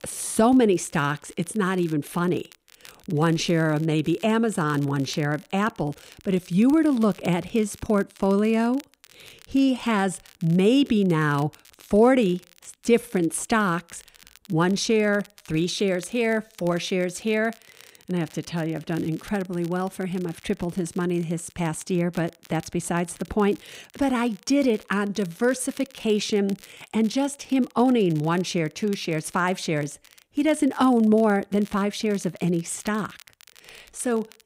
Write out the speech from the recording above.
so many stocks it's not even funny one share of maybe Amazon, one share of Apple. But if you were to look at his portfolio, he has maybe now 40 different stocks one share, three shares here, four shares here. And I have to tell you, I've done incredibly well for him. I've tripled his money this past year, but that's besides the point. But I did it on diversification and just him owning one share, two shares, five shares. He doesn't own more than five shares of any stock. So